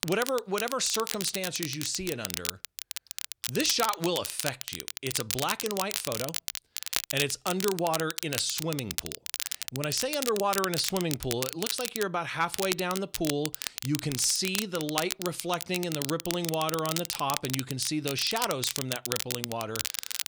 whatever whatever circumstances you see it under this shot will affect you it's a black and white photo and it's underwater in a swimming pool when i say underwater in a swimming pool it looks like you're about halfway down the pool you can see the light reflecting in the rippling water on the top and you can see those shadows from that rippling water